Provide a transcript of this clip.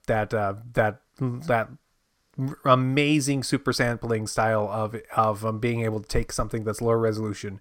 that, uh, that that amazing super sampling style of, of um, being able to take something that's lower resolution